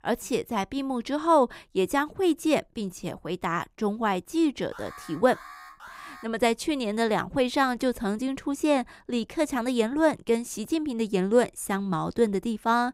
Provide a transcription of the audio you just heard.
而且在闭幕之后也将会见并且回答中外记者的提问。那么，在去年的两会上，就曾经出现李克强的言论跟习近平的言论相矛盾的地方